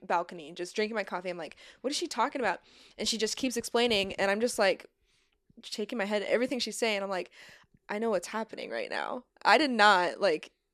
balcony, just drinking my coffee. I'm like, what is she talking about? And she just keeps explaining, and I'm just like, shaking my head. At everything she's saying, I'm like, I know what's happening right now. I did not like.